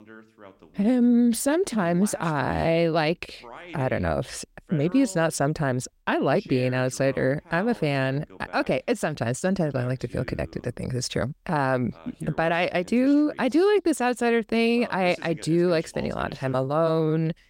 Um, sometimes I like I don't know if maybe it's not sometimes i like being an outsider i'm a fan okay it's sometimes sometimes i like to feel connected to things it's true um, but I, I do i do like this outsider thing i i do like spending a lot of time alone